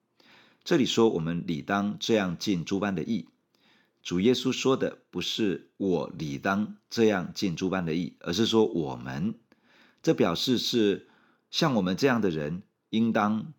。这里说我们理当这样尽诸般的义。主耶稣说的不是我理当这样尽诸般的意而是说我们。这表示是像我们这样的人应当